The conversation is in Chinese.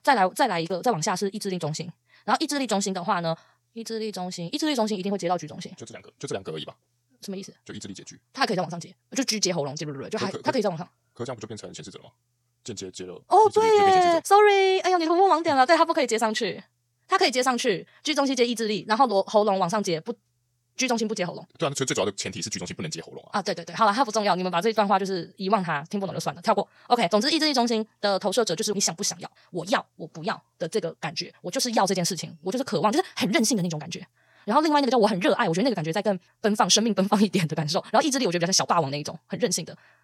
再来再来一个，再往下是意志力中心。然后意志力中心的话呢？意志力中心，意志力中心一定会接到居中心，就这两个，就这两个而已吧。什么意思？就意志力接局，他还可以再往上接，就局接喉咙，接不不不，就还他可,可,可以在往上可，可这样不就变成显示者了吗？间接接了示者哦，对耶。Sorry，哎呦，你突破网点了，嗯、对他不可以接上去，他可以接上去，居中心接意志力，然后罗喉咙往上接不。居中心不接喉咙，对啊，那最最主要的前提是居中心不能接喉咙啊。啊，对对对，好了，它不重要，你们把这一段话就是遗忘它，听不懂就算了，跳过。OK，总之意志力中心的投射者就是你想不想要，我要我不要的这个感觉，我就是要这件事情，我就是渴望，就是很任性的那种感觉。然后另外那个叫我很热爱，我觉得那个感觉在更。奔放，生命奔放一点的感受，然后意志力，我觉得比较像小霸王那一种，很任性的